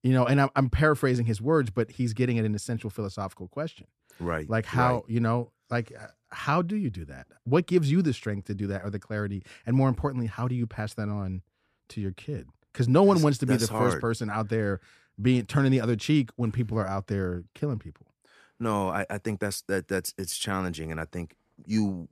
you know and i'm paraphrasing his words but he's getting at an essential philosophical question right like how right. you know like how do you do that what gives you the strength to do that or the clarity and more importantly how do you pass that on to your kid because no one that's, wants to be the first hard. person out there being turning the other cheek when people are out there killing people no i, I think that's that that's it's challenging and i think you